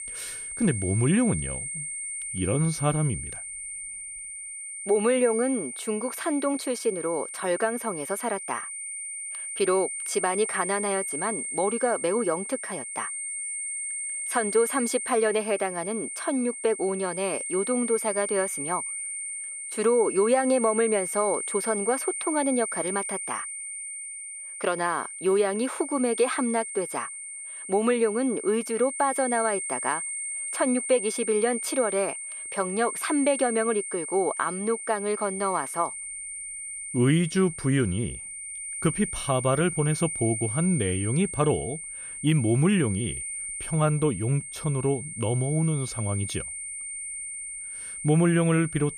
근데 모물용은요, 이런 사람입니다. 모물용은 중국 산동 출신으로 절강성에서 살았다. 비록 집안이 가난하였지만 머리가 매우 영특하였다. 선조 38년에 해당하는 1605년에 요동도사가 되었으며, 주로 요양에 머물면서 조선과 소통하는 역할을 맡았다. 그러나 요양이 후금에게 함락되자, 모물룡은 의주로 빠져나와 있다가 1621년 7월에 병력 300여 명을 이끌고 압록강을 건너와서 의주 부윤이 급히 파발을 보내서 보고한 내용이 바로 이 모물룡이, 평안도 용천으로 넘어오는 상황이죠. 모물룡을